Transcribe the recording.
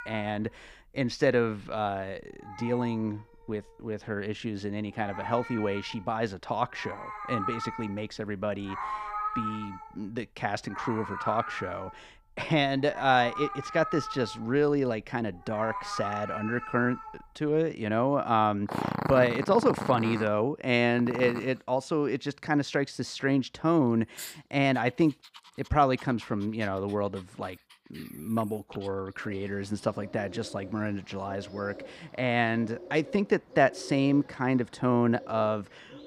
And instead of uh, dealing with with her issues in any kind of a healthy way, she buys a talk show and basically makes everybody be the cast and crew of her talk show. And uh, it, it's got this just really like kind of dark, sad undercurrent to it, you know. Um, but it's also funny though, and it, it also it just kind of strikes this strange tone. And I think it probably comes from you know the world of like mumblecore creators and stuff like that, just like Miranda July's work. And I think that that same kind of tone of